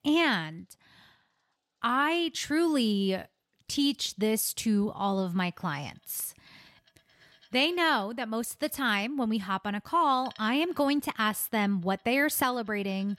And I truly teach this to all of my clients. They know that most of the time when we hop on a call, I am going to ask them what they are celebrating